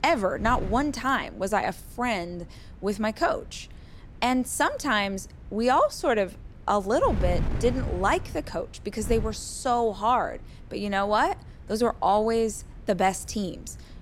Ever, not one time was I a friend with my coach. And sometimes we all sort of a little bit didn't like the coach because they were so hard. But you know what? Those were always the best teams.